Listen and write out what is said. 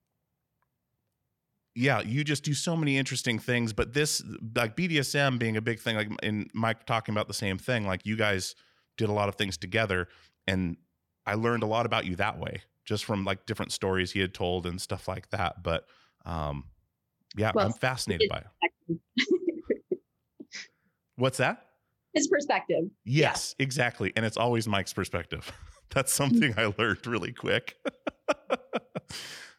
Yeah, you just do so many interesting things. But this, like BDSM being a big thing, like in Mike talking about the same thing. Like you guys did a lot of things together, and I learned a lot about you that way, just from like different stories he had told and stuff like that. But, um. Yeah, well, I'm fascinated by it. What's that? His perspective. Yes, yeah. exactly. And it's always Mike's perspective. That's something I learned really quick.